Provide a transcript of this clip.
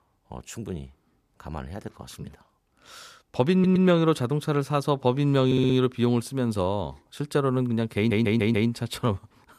충분히 감안을 해야 될것 같습니다. 법인 명의로 자동차를 사서 법인 명의로 비용을 쓰면서 실제로는 그냥 개인차처럼